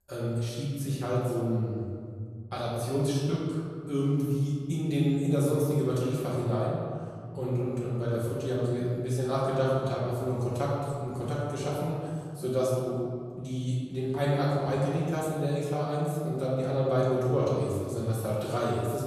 ähm, schiebt sich halt so ein Adaptionsstück irgendwie in den in das sonstige Batteriefach hinein und und und bei der Fuji haben sie ein bisschen nachgedacht und haben einfach nur einen Kontakt einen Kontakt geschaffen, so dass du die den einen Akku eingelegt hast in der XH1 und dann die anderen beiden nur drüber drehst. Also dann hast du halt drei. Ist das